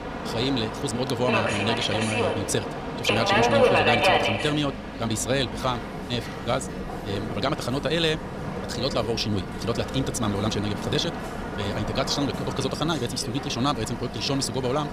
אחראים לאחוז מאוד גבוה מה, מהאנרגיה שהיום מיוצרת. אני חושב שמעל 70-80 אחוז עדיין יצרו בתחנות תרמיות, גם בישראל, פחם, נפט, גז, אבל גם התחנות האלה, מתחילות לעבור שינוי, מתחילות להתאים את עצמם לעולם של אנרגיה מתחדשת, והאינטגרציה שלנו לתוך כזאת תחנה היא בעצם סטודית ראשונה, בעצם פרויקט ראשון מסוגו בעולם,